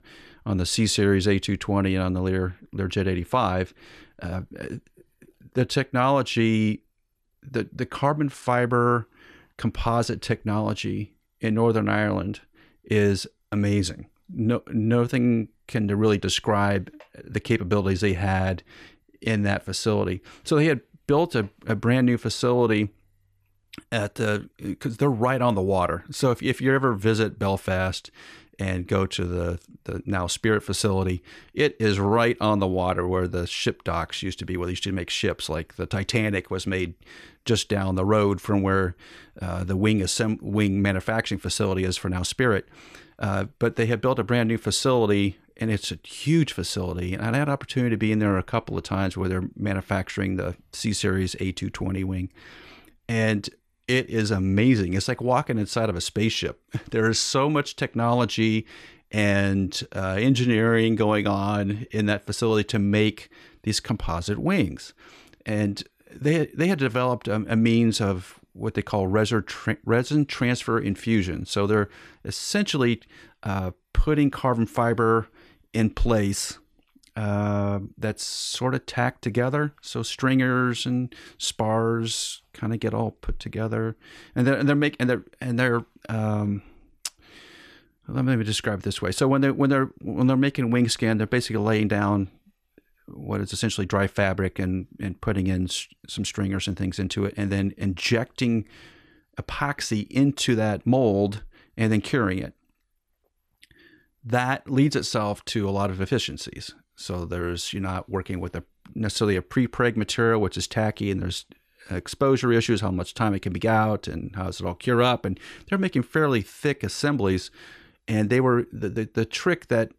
on the C series A220 and on the Lear, Learjet 85. Uh, the technology the, the carbon fiber composite technology in northern ireland is amazing No, nothing can really describe the capabilities they had in that facility so they had built a, a brand new facility at the because they're right on the water so if, if you ever visit belfast and go to the, the now Spirit facility. It is right on the water where the ship docks used to be, where they used to make ships. Like the Titanic was made just down the road from where uh, the wing is assemb- wing manufacturing facility is for now Spirit. Uh, but they have built a brand new facility, and it's a huge facility. And I had an opportunity to be in there a couple of times where they're manufacturing the C Series A two twenty wing, and it is amazing. It's like walking inside of a spaceship. There is so much technology and uh, engineering going on in that facility to make these composite wings. And they, they had developed a, a means of what they call resin transfer infusion. So they're essentially uh, putting carbon fiber in place. Uh, that's sort of tacked together, so stringers and spars kind of get all put together, and they're making and they and they're. Make, and they're, and they're um, let me describe it this way: so when they when they're when they're making wing scan, they're basically laying down what is essentially dry fabric and and putting in st- some stringers and things into it, and then injecting epoxy into that mold and then curing it. That leads itself to a lot of efficiencies so there's you're not working with a, necessarily a pre-preg material which is tacky and there's exposure issues how much time it can be out and how does it all cure up and they're making fairly thick assemblies and they were the, the, the trick that